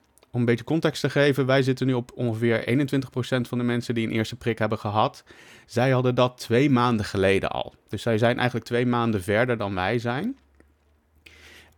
Om een beetje context te geven, wij zitten nu op ongeveer 21% van de mensen die een eerste prik hebben gehad. Zij hadden dat twee maanden geleden al. Dus zij zijn eigenlijk twee maanden verder dan wij zijn.